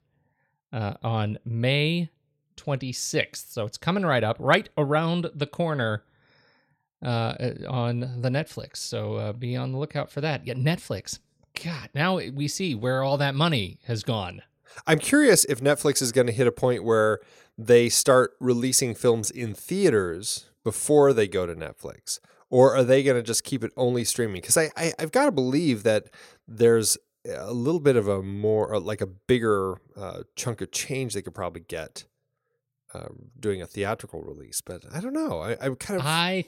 uh, on may 26th so it's coming right up right around the corner uh, on the netflix so uh, be on the lookout for that get yeah, netflix god now we see where all that money has gone i'm curious if netflix is going to hit a point where they start releasing films in theaters before they go to netflix or are they going to just keep it only streaming? Because I, have got to believe that there's a little bit of a more, like a bigger uh, chunk of change they could probably get uh, doing a theatrical release. But I don't know. I, I kind of, I